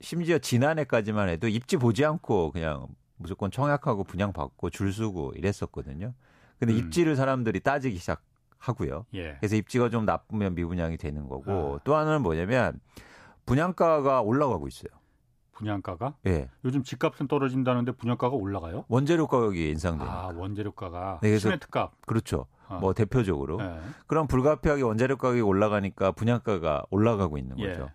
심지어 지난해까지만 해도 입지 보지 않고 그냥 무조건 청약하고 분양받고 줄수고 이랬었거든요. 근데 음. 입지를 사람들이 따지기 시작하고요. 예. 그래서 입지가 좀 나쁘면 미분양이 되는 거고 어. 또 하나는 뭐냐면 분양가가 올라가고 있어요. 분양가? 가 예. 요즘 집값은 떨어진다는데 분양가가 올라가요? 원재료 가격이 인상돼. 아 원재료 가가. 네, 시멘트 값. 그렇죠. 어. 뭐 대표적으로. 예. 그럼 불가피하게 원재료 가격이 올라가니까 분양가가 올라가고 있는 거죠. 예.